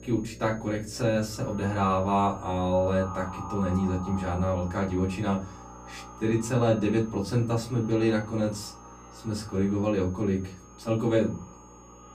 určitá korekce se odehrává, ale taky to není zatím žádná velká divočina. 4,9% jsme byli nakonec, jsme skorigovali okolik. Celkově